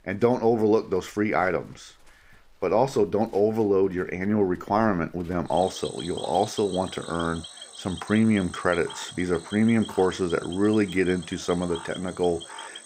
and don't overlook those free items but also don't overload your annual requirement with them also you'll also want to earn some premium credits these are premium courses that really get into some of the technical